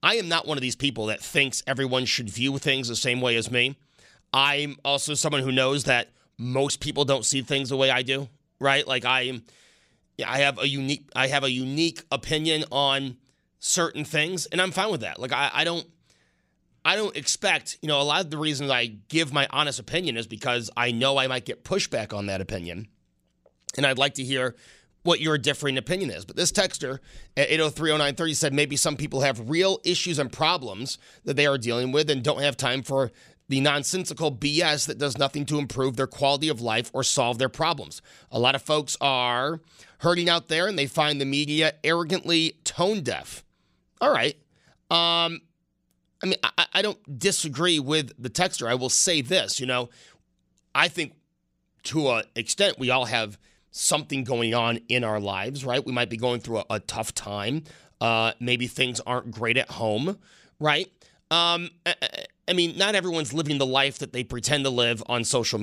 I am not one of these people that thinks everyone should view things the same way as me. I'm also someone who knows that most people don't see things the way I do, right? Like I'm yeah, I have a unique I have a unique opinion on certain things, and I'm fine with that. Like I I don't I don't expect, you know, a lot of the reasons I give my honest opinion is because I know I might get pushback on that opinion. And I'd like to hear what your differing opinion is. But this texter at 8030930 said, maybe some people have real issues and problems that they are dealing with and don't have time for the nonsensical BS that does nothing to improve their quality of life or solve their problems. A lot of folks are hurting out there and they find the media arrogantly tone deaf. All right. Um, I mean, I, I don't disagree with the texter. I will say this, you know, I think to an extent we all have something going on in our lives right we might be going through a, a tough time uh maybe things aren't great at home right um I, I mean not everyone's living the life that they pretend to live on social